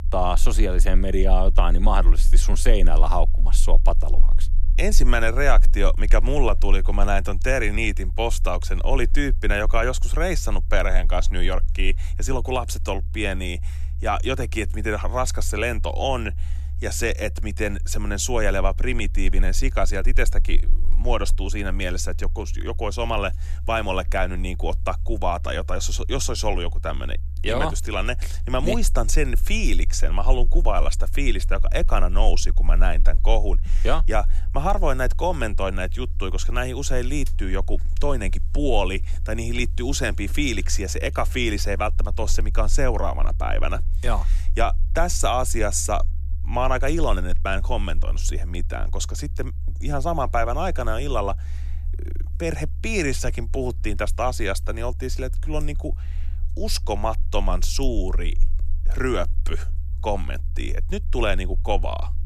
sosiaaliseen mediaan jotain, niin mahdollisesti sun seinällä haukkumassa sua pataluaksi ensimmäinen reaktio, mikä mulla tuli, kun mä näin ton Teri Niitin postauksen, oli tyyppinä, joka on joskus reissannut perheen kanssa New Yorkiin ja silloin, kun lapset on ollut pieniä ja jotenkin, että miten raskas se lento on, ja se, että miten semmoinen suojeleva primitiivinen sika sieltä itsestäkin muodostuu siinä mielessä, että joku, joku olisi omalle vaimolle käynyt niin kuin ottaa kuvaa tai jotain, jos, jos olisi ollut joku tämmöinen ilmestystilanne. Niin, niin muistan sen fiiliksen. Mä haluan kuvailla sitä fiilistä, joka ekana nousi, kun mä näin tämän kohun. Joo. Ja mä harvoin näitä kommentoin näitä juttuja, koska näihin usein liittyy joku toinenkin puoli tai niihin liittyy useampia fiiliksiä. Se eka fiilis ei välttämättä ole se, mikä on seuraavana päivänä. Joo. Ja tässä asiassa... Mä oon aika iloinen, että mä en kommentoinut siihen mitään, koska sitten ihan saman päivän aikana ja illalla perhepiirissäkin puhuttiin tästä asiasta, niin oltiin silleen, että kyllä on niinku uskomattoman suuri ryöppy kommenttiin, että nyt tulee niinku kovaa